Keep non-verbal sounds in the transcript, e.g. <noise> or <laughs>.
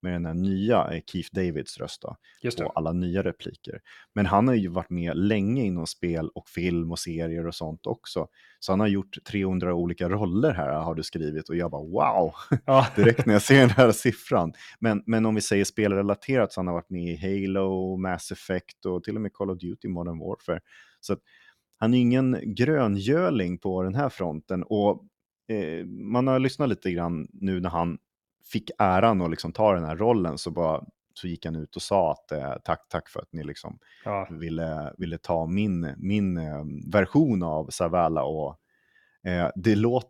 med den här nya, Keith Davids röst då, Just och alla nya repliker. Men han har ju varit med länge inom spel och film och serier och sånt också. Så han har gjort 300 olika roller här, har du skrivit, och jag var wow! <laughs> direkt när jag ser den här siffran. Men, men om vi säger spelrelaterat, så han har han varit med i Halo, Mass Effect och till och med Call of Duty, Modern Warfare. Så att, han är ingen gröngöling på den här fronten. Och eh, man har lyssnat lite grann nu när han fick äran att liksom ta den här rollen, så, bara, så gick han ut och sa att tack, tack för att ni liksom ja. ville, ville ta min, min version av Savala. Eh, det